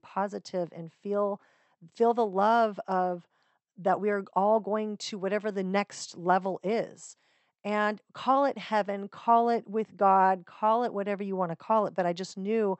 positive and feel feel the love of that we are all going to whatever the next level is and call it heaven call it with god call it whatever you want to call it but i just knew